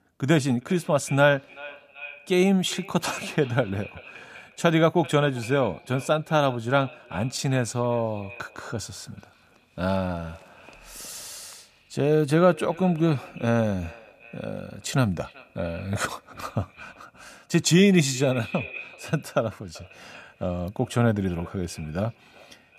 그 대신 크리스마스 날 게임 실컷 하게 해달래요. 철이가 꼭 전해주세요. 전 산타 할아버지랑 안 친해서 크크 가었습니다 아. 제, 제가 조금 그, 예, 친합니다. 에, 제 지인이시잖아요. 산타 할아버지. 어, 꼭 전해드리도록 하겠습니다.